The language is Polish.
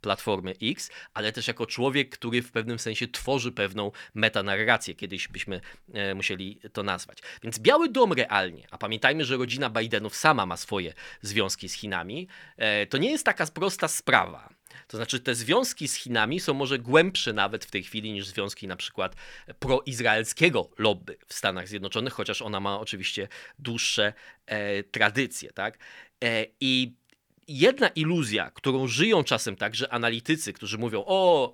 Platformy X, ale też jako człowiek, który w pewnym sensie tworzy pewną metanarrację, kiedyś byśmy e, musieli to nazwać. Więc Biały Dom, realnie, a pamiętajmy, że rodzina Bidenów sama ma swoje związki z Chinami, e, to nie jest taka prosta sprawa. To znaczy te związki z Chinami są może głębsze nawet w tej chwili niż związki, na przykład proizraelskiego lobby w Stanach Zjednoczonych, chociaż ona ma oczywiście dłuższe e, tradycje, tak? e, I jedna iluzja, którą żyją czasem, także analitycy, którzy mówią, o,